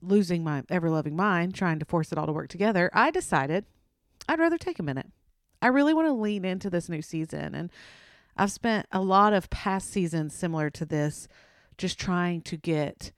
losing my ever loving mind trying to force it all to work together i decided i'd rather take a minute i really want to lean into this new season and i've spent a lot of past seasons similar to this just trying to get